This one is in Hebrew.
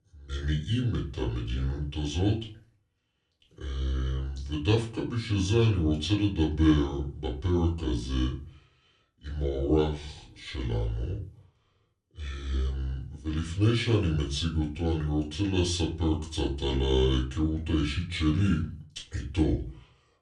את המדיניות הזאת. ודווקא בשביל זה אני רוצה לדבר בפרק הזה עם האורח שלנו. ולפני שאני מציג אותו, אני רוצה לספר קצת על ההיכרות האישית שלי איתו.